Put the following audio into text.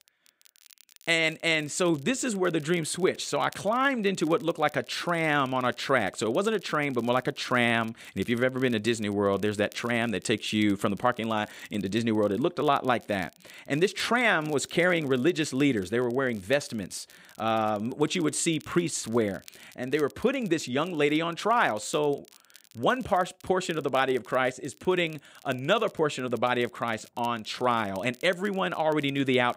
And and so this is where the dream switched. So I climbed into what looked like a tram on a track. So it wasn't a train, but more like a tram. And if you've ever been to Disney World, there's that tram that takes you from the parking lot into Disney World. It looked a lot like that. And this tram was carrying religious leaders. They were wearing vestments, um, what you would see priests wear. And they were putting this young lady on trial. So. One part, portion of the body of Christ is putting another portion of the body of Christ on trial, and everyone already knew the